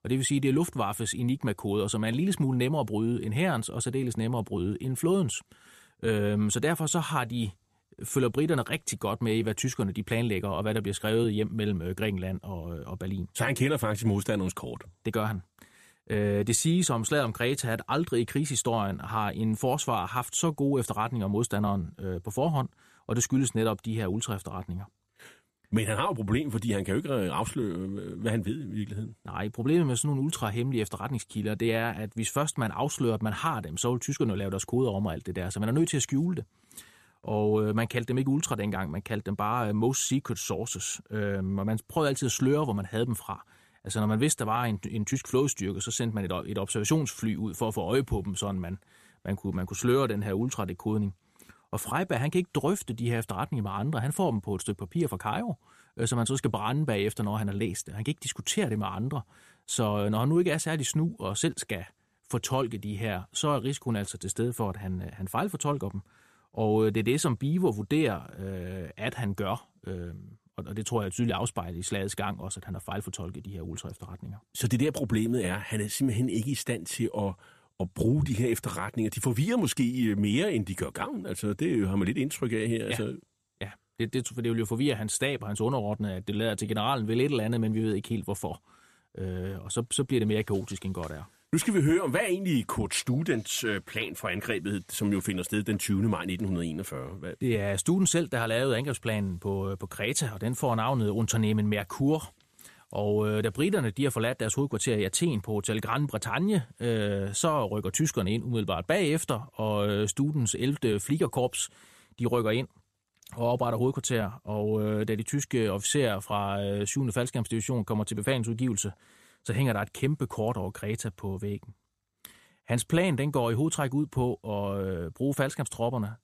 Og det vil sige, at det er Luftwaffes enigma og som er en lille smule nemmere at bryde end herrens, og så dels nemmere at bryde end flodens. Øhm, så derfor så har de, følger britterne rigtig godt med hvad tyskerne de planlægger, og hvad der bliver skrevet hjem mellem Grækenland og, og, Berlin. Så han kender faktisk modstandernes kort? Det gør han. Det siges om slaget om Greta, at aldrig i krigshistorien har en forsvar haft så gode efterretninger om modstanderen på forhånd, og det skyldes netop de her ultra-efterretninger. Men han har jo et problem, fordi han kan jo ikke afsløre, hvad han ved i virkeligheden. Nej, problemet med sådan nogle ultra-hemmelige efterretningskilder, det er, at hvis først man afslører, at man har dem, så vil tyskerne lave deres koder om og alt det der, så man er nødt til at skjule det. Og man kaldte dem ikke ultra dengang, man kaldte dem bare most secret sources. Og man prøvede altid at sløre, hvor man havde dem fra. Altså når man vidste, at der var en, en, tysk flådstyrke, så sendte man et, et observationsfly ud for at få øje på dem, sådan man, man kunne, man kunne sløre den her ultradekodning. Og Freiberg, han kan ikke drøfte de her efterretninger med andre. Han får dem på et stykke papir fra Cairo, øh, som man så skal brænde bagefter, når han har læst det. Han kan ikke diskutere det med andre. Så når han nu ikke er særlig snu og selv skal fortolke de her, så er risikoen altså til stede for, at han, øh, han fejlfortolker dem. Og det er det, som Biver vurderer, øh, at han gør. Øh, og, det tror jeg er tydeligt afspejlet i slagets gang også, at han har fejlfortolket de her ultra-efterretninger. Så det der problemet er, at han er simpelthen ikke i stand til at, at bruge de her efterretninger. De forvirrer måske mere, end de gør gavn. Altså, det har man lidt indtryk af her. Ja, altså. ja. Det, det, jeg det, det, det vil jo forvirre hans stab og hans underordnede, at det lader til generalen vel et eller andet, men vi ved ikke helt hvorfor. Øh, og så, så bliver det mere kaotisk, end godt er. Nu skal vi høre, hvad er egentlig Kort Students plan for angrebet, som jo finder sted den 20. maj 1941. Hvad? Det er Students selv, der har lavet angrebsplanen på Kreta, på og den får navnet Unternehmen Merkur. Og øh, da briterne de har forladt deres hovedkvarter i Athen på Grand bretagne øh, så rykker tyskerne ind umiddelbart bagefter, og øh, Studens 11. fliegerkorps, de rykker ind og opretter hovedkvarter, og øh, da de tyske officerer fra øh, 7. Falskampsdivision kommer til befalingsudgivelse, så hænger der et kæmpe kort over Greta på væggen. Hans plan den går i hovedtræk ud på at bruge faldskabstropperne